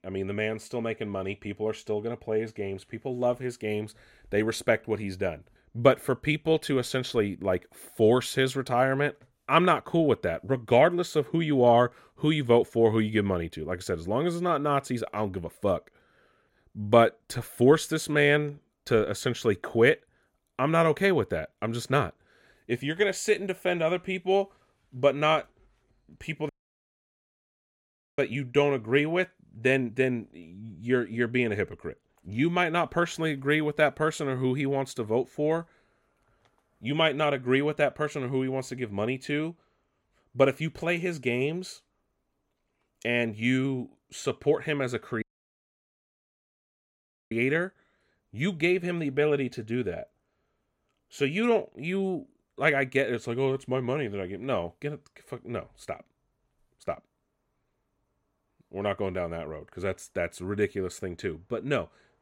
I mean, the man's still making money. People are still gonna play his games. People love his games. They respect what he's done. But for people to essentially like force his retirement, I'm not cool with that. Regardless of who you are, who you vote for, who you give money to. Like I said, as long as it's not Nazis, I don't give a fuck. But to force this man to essentially quit. I'm not okay with that. I'm just not. If you're going to sit and defend other people but not people that you don't agree with, then then you're you're being a hypocrite. You might not personally agree with that person or who he wants to vote for. You might not agree with that person or who he wants to give money to. But if you play his games and you support him as a creator, you gave him the ability to do that. So you don't you like I get it's like oh that's my money that I get no get it fuck no stop stop we're not going down that road because that's that's a ridiculous thing too but no